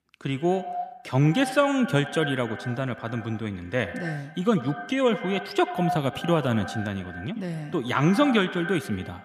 그리고 경계성 결절이라고 진단을 받은 분도 있는데 네. 이건 6개월 후에 추적 검사가 필요하다는 진단이거든요. 네. 또 양성 결절도 있습니다.